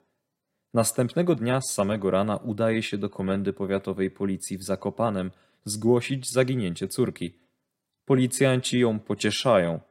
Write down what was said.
Następnego dnia z samego rana udaje się do komendy powiatowej policji w Zakopanem zgłosić zaginięcie córki. Policjanci ją pocieszają.